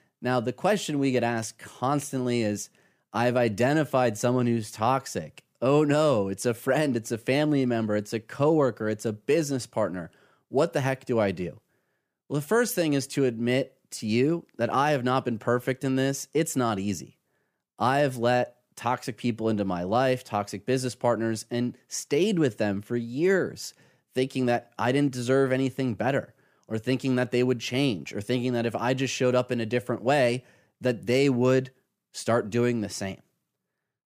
Now, the question we get asked constantly is I've identified someone who's toxic. Oh no, it's a friend, it's a family member, it's a coworker, it's a business partner. What the heck do I do? Well, the first thing is to admit to you that I have not been perfect in this. It's not easy. I've let toxic people into my life, toxic business partners, and stayed with them for years. Thinking that I didn't deserve anything better, or thinking that they would change, or thinking that if I just showed up in a different way, that they would start doing the same.